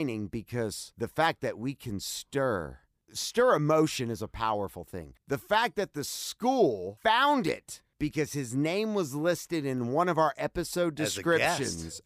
because the fact that we can stir stir emotion is a powerful thing. The fact that the school found it. Because his name was listed in one of our episode descriptions